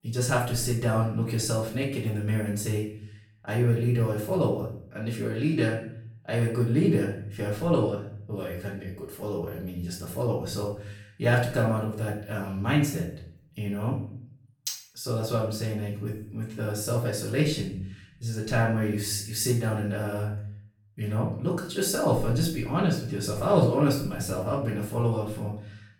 You just have to sit down, look yourself naked in the mirror and say are you a leader or a follower? And if you're a leader, are you a good leader? If you're a follower, well, you can't be a good follower. I mean, you're just a follower. So, you have to come out of that um, mindset, you know. So that's what I'm saying. Like with with uh, self isolation, this is a time where you you sit down and uh, you know, look at yourself and just be honest with yourself. I was honest with myself. I've been a follower for